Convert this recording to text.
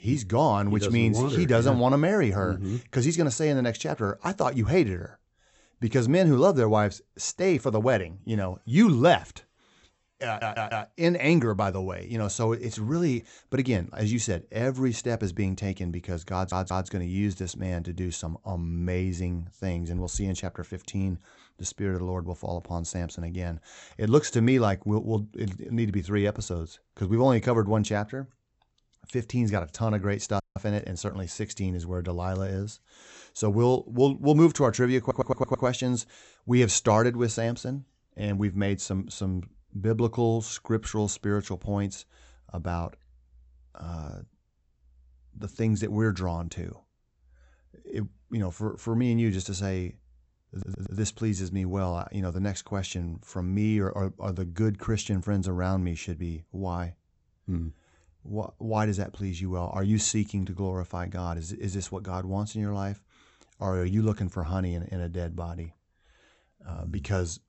He's gone, he which means her, he doesn't yeah. want to marry her because mm-hmm. he's going to say in the next chapter, I thought you hated her. Because men who love their wives stay for the wedding. You know, you left uh, in anger, by the way. You know, so it's really, but again, as you said, every step is being taken because God's going to use this man to do some amazing things. And we'll see in chapter 15, the Spirit of the Lord will fall upon Samson again. It looks to me like we'll, we'll need to be three episodes because we've only covered one chapter. 15's got a ton of great stuff in it and certainly 16 is where Delilah is. So we'll we'll we'll move to our trivia questions. We have started with Samson and we've made some some biblical, scriptural, spiritual points about uh, the things that we're drawn to. It, you know, for for me and you just to say this pleases me well. You know, the next question from me or or, or the good Christian friends around me should be why. Hmm. Why does that please you? Well, are you seeking to glorify God? Is is this what God wants in your life, or are you looking for honey in, in a dead body? Uh, because